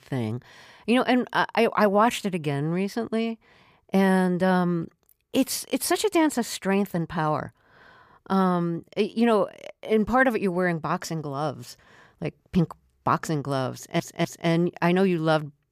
thing you know and i, I watched it again recently and um, it's, it's such a dance of strength and power um, it, you know in part of it you're wearing boxing gloves like pink boxing gloves and i know you loved